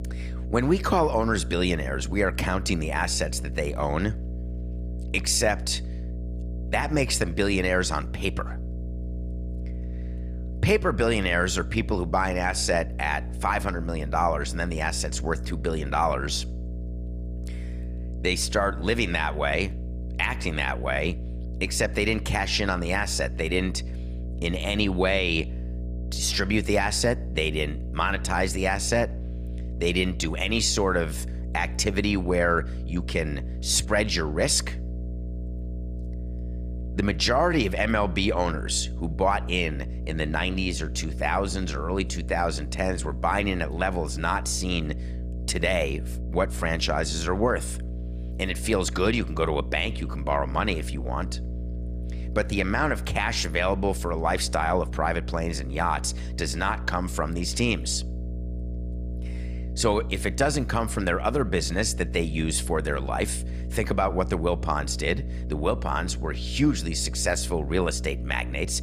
When we call owners billionaires, we are counting the assets that they own, except that makes them billionaires on paper. Paper billionaires are people who buy an asset at $500 million and then the asset's worth $2 billion. They start living that way, acting that way. Except they didn't cash in on the asset. They didn't in any way distribute the asset. They didn't monetize the asset. They didn't do any sort of activity where you can spread your risk. The majority of MLB owners who bought in in the 90s or 2000s or early 2010s were buying in at levels not seen today, what franchises are worth. And it feels good. You can go to a bank, you can borrow money if you want but the amount of cash available for a lifestyle of private planes and yachts does not come from these teams. So if it doesn't come from their other business that they use for their life, think about what the Wilpons did. The Wilpons were hugely successful real estate magnates,